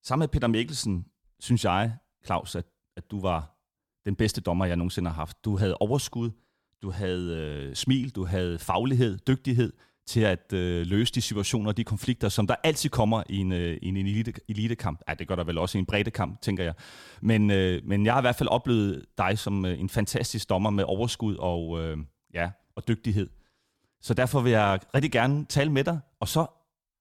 Sammen med Peter Mikkelsen synes jeg, Claus, at, at du var den bedste dommer, jeg nogensinde har haft. Du havde overskud. Du havde øh, smil, du havde faglighed, dygtighed til at øh, løse de situationer de konflikter, som der altid kommer i en, øh, en elitekamp. Elite ja, det gør der vel også i en kamp, tænker jeg. Men, øh, men jeg har i hvert fald oplevet dig som øh, en fantastisk dommer med overskud og, øh, ja, og dygtighed. Så derfor vil jeg rigtig gerne tale med dig. Og så